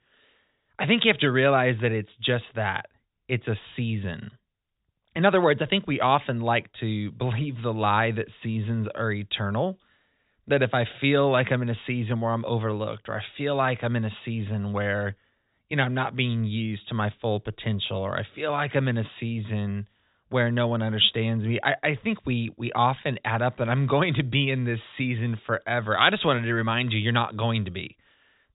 I think you have to realize that it's just that it's a season. In other words, I think we often like to believe the lie that seasons are eternal that if i feel like i'm in a season where i'm overlooked or i feel like i'm in a season where you know i'm not being used to my full potential or i feel like i'm in a season where no one understands me i, I think we we often add up that i'm going to be in this season forever i just wanted to remind you you're not going to be